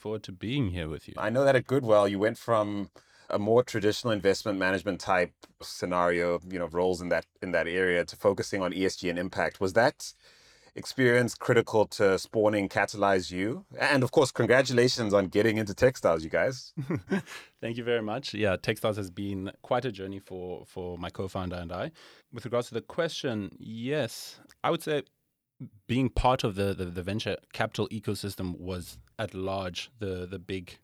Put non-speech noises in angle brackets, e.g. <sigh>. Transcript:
forward to being here with you i know that at goodwell you went from a more traditional investment management type scenario you know roles in that in that area to focusing on ESG and impact was that experience critical to spawning catalyze you? and of course, congratulations on getting into textiles, you guys. <laughs> Thank you very much. yeah, textiles has been quite a journey for for my co-founder and I with regards to the question, yes, I would say being part of the the, the venture capital ecosystem was at large the the big